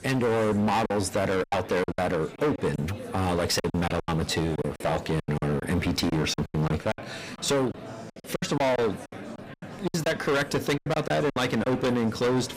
and or models that are out there that are open, uh, like say metalama two or Falcon or MPT or something like that. So. First of all, is that correct to think about that in like an open and closed